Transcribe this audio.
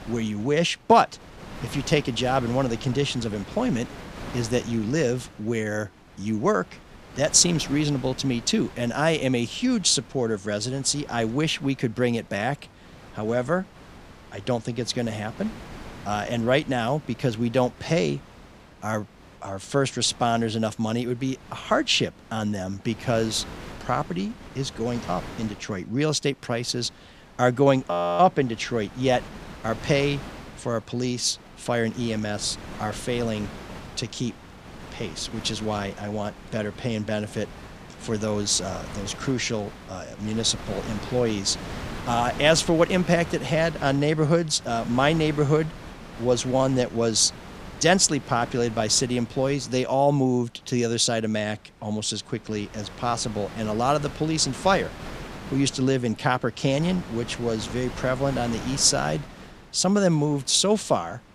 where you wish. But if you take a job and one of the conditions of employment is that you live where you work, that seems reasonable to me too. And I am a huge supporter of residency. I wish we could bring it back. However, I don't think it's going to happen. Uh, and right now, because we don't pay our, our first responders enough money, it would be a hardship on them because property. Is going up in Detroit. Real estate prices are going up in Detroit. Yet our pay for our police, fire, and EMS are failing to keep pace. Which is why I want better pay and benefit for those uh, those crucial uh, municipal employees. Uh, as for what impact it had on neighborhoods, uh, my neighborhood was one that was. Densely populated by city employees, they all moved to the other side of Mac almost as quickly as possible. And a lot of the police and fire, who used to live in Copper Canyon, which was very prevalent on the east side, some of them moved so far